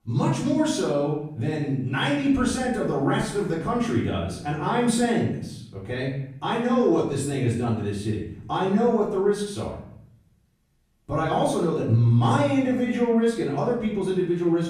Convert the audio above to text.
Much more so than 90% of the rest of the country does. And I'm saying this, okay? I know what this thing has done to this city. I know what the risks are. But I also know that my individual risk and other people's individual risk